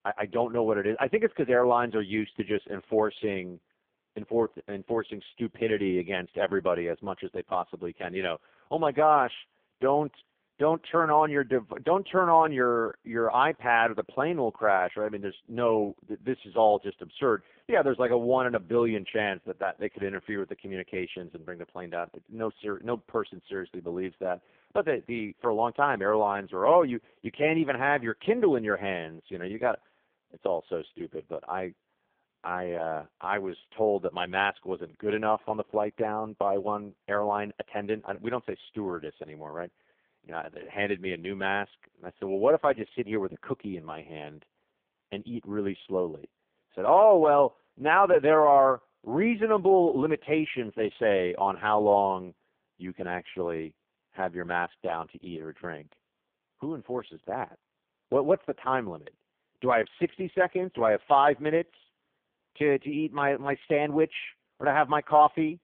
i, I don 't know what it is. I think it's because airlines are used to just enforcing enforce enforcing stupidity against everybody as much as they possibly can, you know, oh my gosh don't. Don't turn on your device. don't turn on your your iPad or the plane will crash. Right? I mean, there's no this is all just absurd. Yeah, there's like a one in a billion chance that that they could interfere with the communications and bring the plane down. It's no ser- no person seriously believes that. But the, the for a long time airlines are oh you you can't even have your Kindle in your hands. You know you got it's all so stupid. But I I uh, I was told that my mask wasn't good enough on the flight down by one airline attendant. I, we don't say stewardess anymore, right? You know, they handed me a new mask. And I said, well, what if I just sit here with a cookie in my hand and eat really slowly? I said, oh, well, now that there are reasonable limitations, they say, on how long you can actually have your mask down to eat or drink, who enforces that? What, what's the time limit? Do I have 60 seconds? Do I have five minutes to, to eat my, my sandwich or to have my coffee?